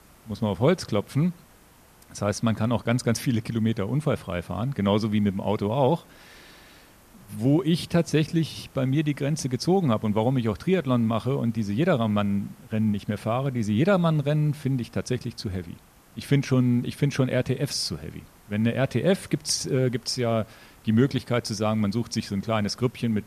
Muss man auf Holz klopfen. Das heißt, man kann auch ganz, ganz viele Kilometer unfallfrei fahren, genauso wie mit dem Auto auch. Wo ich tatsächlich bei mir die Grenze gezogen habe und warum ich auch Triathlon mache und diese Jedermannrennen nicht mehr fahre, diese Jedermann-Rennen finde ich tatsächlich zu heavy. Ich finde schon, ich finde schon RTFs zu heavy. Wenn eine RTF gibt's, es äh, ja die Möglichkeit zu sagen, man sucht sich so ein kleines Grüppchen